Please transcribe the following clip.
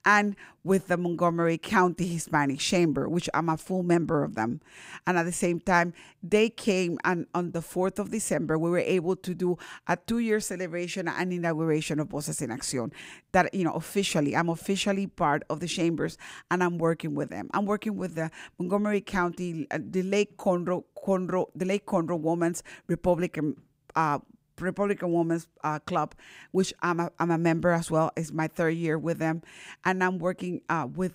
and with the Montgomery County Hispanic Chamber, which I'm a full member of them. And at the same time, they came and on the fourth of December, we were able to do a two-year celebration and inauguration of buses in action. That you know, officially, I'm officially part of the chambers, and I'm working with them. I'm working with the Montgomery County, the uh, Lake Conroe, Conroe, the Lake Conroe Women's Republican. Uh, Republican Women's uh, Club, which I'm a, I'm a member as well. It's my third year with them, and I'm working uh,